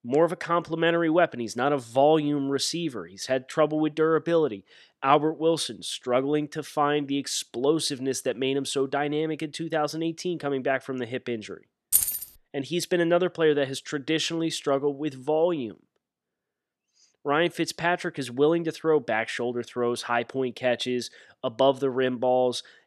more of a complementary weapon, he's not a volume receiver. He's had trouble with durability. Albert Wilson struggling to find the explosiveness that made him so dynamic in 2018 coming back from the hip injury. And he's been another player that has traditionally struggled with volume. Ryan Fitzpatrick is willing to throw back shoulder throws, high point catches, above the rim balls,